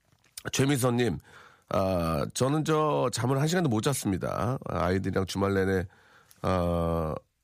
최민선님 아, 저는 저, 잠을 한 시간도 못 잤습니다. 아이들이랑 주말 내내, 아,